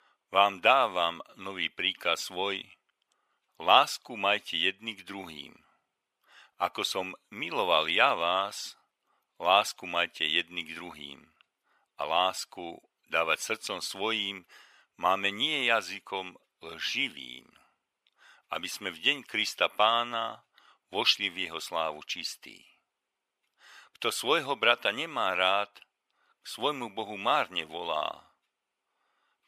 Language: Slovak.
Vám dávam nový príkaz svoj, lásku majte jedni k druhým. Ako som miloval ja vás, lásku majte jedni k druhým. A lásku dávať srdcom svojim máme nie jazykom lživým. Aby sme v deň Krista pána vošli v jeho slávu čistý. Kto svojho brata nemá rád, k svojmu Bohu márne volá.